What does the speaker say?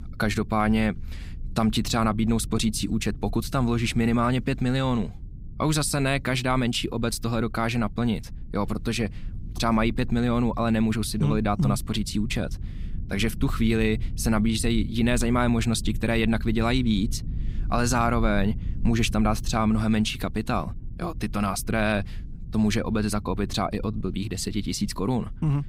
Každopádně tam ti třeba nabídnou spořící účet, pokud tam vložíš minimálně 5 milionů. A už zase ne, každá menší obec tohle dokáže naplnit, jo, protože třeba mají 5 milionů, ale nemůžou si dovolit dát to na spořící účet. Takže v tu chvíli se nabízejí jiné zajímavé možnosti, které jednak vydělají víc, ale zároveň můžeš tam dát třeba mnohem menší kapitál. tyto nástroje to může obec zakoupit třeba i od blbých 10 tisíc korun.